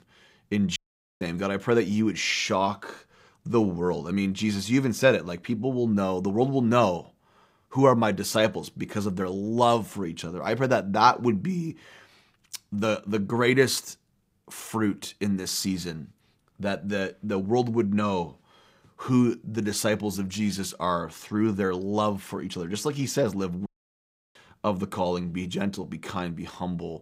in Jesus name god i pray that you would shock the world i mean jesus you even said it like people will know the world will know who are my disciples because of their love for each other i pray that that would be the the greatest fruit in this season that the the world would know who the disciples of Jesus are through their love for each other. Just like he says live worthy of the calling, be gentle, be kind, be humble,